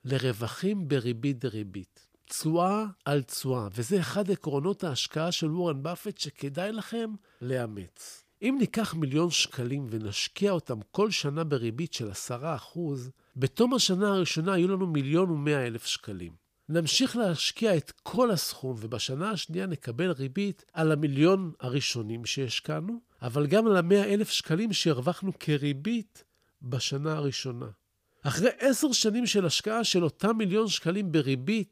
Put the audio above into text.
לרווחים בריבית דריבית, תשואה על תשואה, וזה אחד עקרונות ההשקעה של וורן באפט שכדאי לכם לאמץ. אם ניקח מיליון שקלים ונשקיע אותם כל שנה בריבית של 10%, אחוז, בתום השנה הראשונה יהיו לנו מיליון ומאה אלף שקלים. נמשיך להשקיע את כל הסכום ובשנה השנייה נקבל ריבית על המיליון הראשונים שהשקענו, אבל גם על המאה אלף שקלים שהרווחנו כריבית בשנה הראשונה. אחרי עשר שנים של השקעה של אותם מיליון שקלים